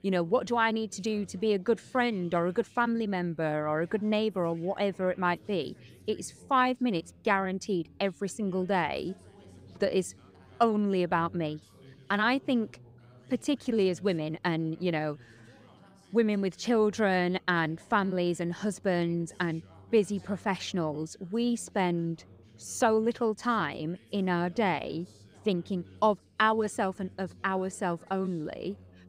you know what do I need to do to be a good friend or a good family member or a good neighbor or whatever it might be. It's five minutes guaranteed every single day that is. Only about me. And I think, particularly as women and, you know, women with children and families and husbands and busy professionals, we spend so little time in our day thinking of ourselves and of ourselves only.